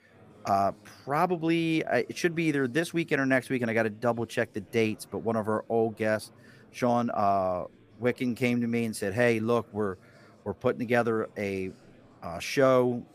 uh probably uh, it should be either this weekend or next week and i got to double check the dates but one of our old guests sean uh Wiccan came to me and said hey look we're we're putting together a uh, show